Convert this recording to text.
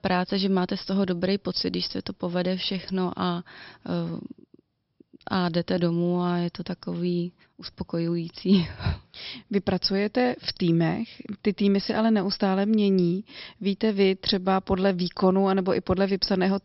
práce, že máte z toho dobrý pocit, když se to povede všechno a uh, a jdete domů a je to takový uspokojující. Vy pracujete v týmech, ty týmy se ale neustále mění. Víte vy třeba podle výkonu anebo i podle vypsaného